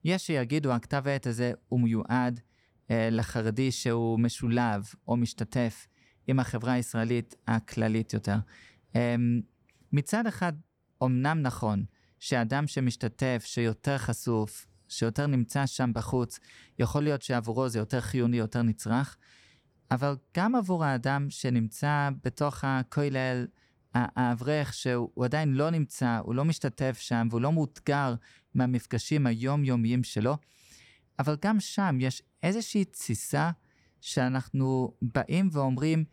יש שיגידו, הכתב העת הזה הוא מיועד. לחרדי שהוא משולב או משתתף עם החברה הישראלית הכללית יותר. מצד אחד, אמנם נכון שאדם שמשתתף, שיותר חשוף, שיותר נמצא שם בחוץ, יכול להיות שעבורו זה יותר חיוני, יותר נצרך, אבל גם עבור האדם שנמצא בתוך הכויל האל, האברך שהוא עדיין לא נמצא, הוא לא משתתף שם והוא לא מאותגר מהמפגשים היומיומיים שלו, אבל גם שם יש איזושהי תסיסה שאנחנו באים ואומרים